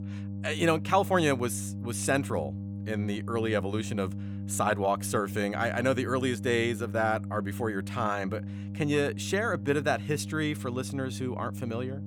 You know, California was, was central in the early evolution of sidewalk surfing. I, I know the earliest days of that are before your time, but can you share a bit of that history for listeners who aren't familiar?